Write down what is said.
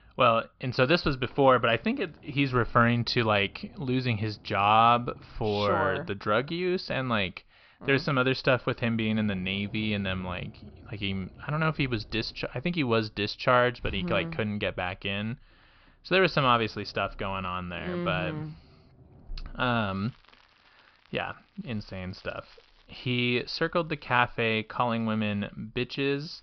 Well, and so this was before, but I think it, he's referring to like losing his job for sure. the drug use, and like mm-hmm. there's some other stuff with him being in the navy, and then like like he, I don't know if he was dis, dischar- I think he was discharged, but he mm-hmm. like couldn't get back in. So there was some obviously stuff going on there, mm-hmm. but um yeah insane stuff. He circled the cafe calling women bitches